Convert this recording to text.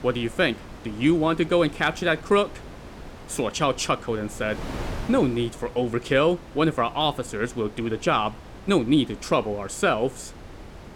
what do you think? Do you want to go and capture that crook? Suo Chao chuckled and said, No need for overkill. One of our officers will do the job. No need to trouble ourselves.